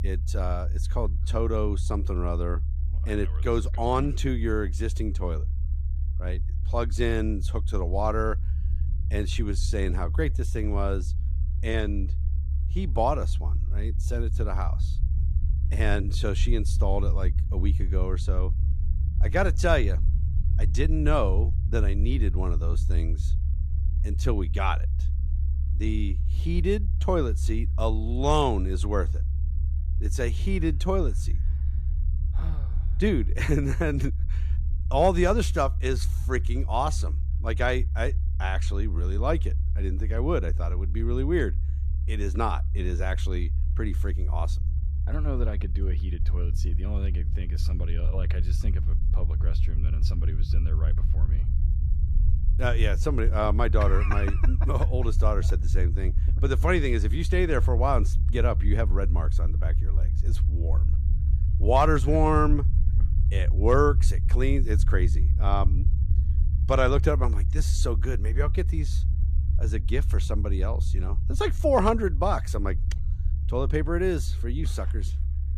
It's uh, it's called Toto something or other. And it goes on to your existing toilet, right? It plugs in, it's hooked to the water. And she was saying how great this thing was. And he bought us one, right? Sent it to the house. And so she installed it like a week ago or so. I got to tell you, I didn't know that I needed one of those things until we got it. The heated toilet seat alone is worth it, it's a heated toilet seat. Dude, and then all the other stuff is freaking awesome. Like, I I actually really like it. I didn't think I would, I thought it would be really weird. It is not, it is actually pretty freaking awesome. I don't know that I could do a heated toilet seat. The only thing I could think is somebody like, I just think of a public restroom then, and somebody was in there right before me. Uh, yeah, somebody, uh, my daughter, my oldest daughter said the same thing. But the funny thing is, if you stay there for a while and get up, you have red marks on the back of your legs, it's warm water's warm it works it cleans it's crazy um but i looked up i'm like this is so good maybe i'll get these as a gift for somebody else you know it's like 400 bucks i'm like toilet paper it is for you suckers